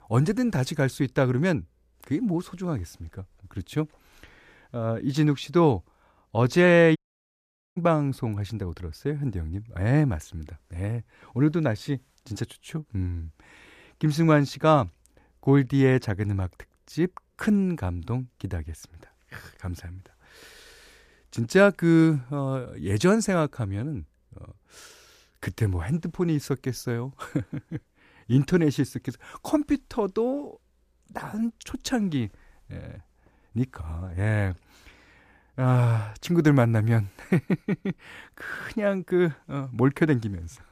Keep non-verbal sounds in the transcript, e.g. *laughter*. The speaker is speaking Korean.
언제든 다시 갈수 있다 그러면 그게 뭐 소중하겠습니까? 그렇죠? 어, 이진욱 씨도 어제 생방송하신다고 들었어요 현대형님. 네 맞습니다. 네 오늘도 날씨 진짜 좋죠. 음김승환 씨가 골디의 작은 음악 특집 큰 감동 기대하겠습니다. 감사합니다. 진짜 그 어, 예전 생각하면은 어, 그때 뭐 핸드폰이 있었겠어요? *laughs* 인터넷이 있었겠어? 컴퓨터도 난 초창기니까. 네. 아, 친구들 만나면 *laughs* 그냥 그 어, 몰켜댕기면서